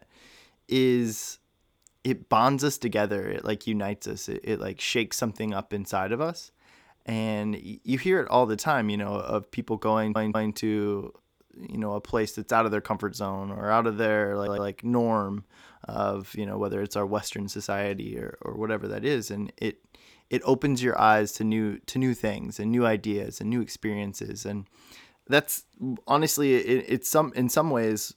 is. It bonds us together. It like unites us. It, it like shakes something up inside of us, and y- you hear it all the time, you know, of people going to, you know, a place that's out of their comfort zone or out of their like norm, of you know whether it's our Western society or or whatever that is, and it it opens your eyes to new to new things and new ideas and new experiences, and that's honestly it, it's some in some ways